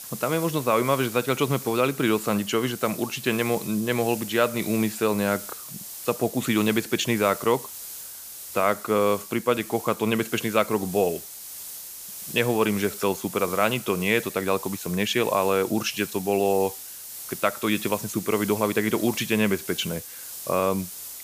No, tam je možno zaujímavé, že zatiaľ, čo sme povedali pri Rosandičovi, že tam určite nemohol byť žiadny úmysel nejak sa pokúsiť o nebezpečný zákrok, tak v prípade Kocha to nebezpečný zákrok bol. Nehovorím, že chcel supera zraniť, to nie je, to tak ďaleko by som nešiel, ale určite to bolo keď takto idete súperovi vlastne do hlavy, tak je to určite nebezpečné. Um,